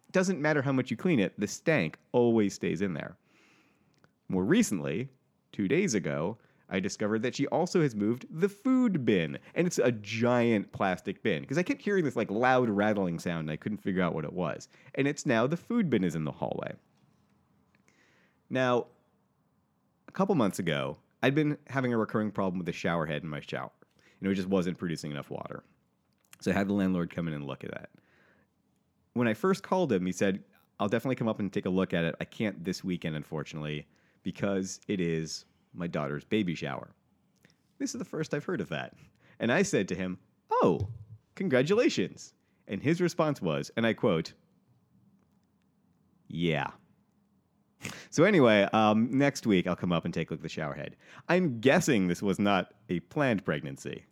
doesn't matter how much you clean it, the stank always stays in there. More recently, two days ago, I discovered that she also has moved the food bin. And it's a giant plastic bin. Because I kept hearing this like loud rattling sound and I couldn't figure out what it was. And it's now the food bin is in the hallway. Now, a couple months ago, I'd been having a recurring problem with the shower head in my shower. And it just wasn't producing enough water. So I had the landlord come in and look at that. When I first called him, he said, I'll definitely come up and take a look at it. I can't this weekend, unfortunately, because it is. My daughter's baby shower. This is the first I've heard of that. And I said to him, Oh, congratulations. And his response was, and I quote, Yeah. So anyway, um, next week I'll come up and take a look at the shower head. I'm guessing this was not a planned pregnancy,